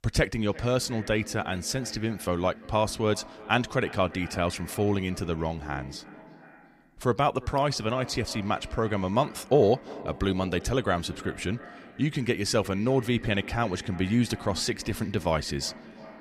protecting your personal data and sensitive info like passwords and credit card details from falling into the wrong hands. For about the price of an ITFC match program a month or a Blue Monday Telegram subscription, you can get yourself a NordVPN account which can be used across six different devices.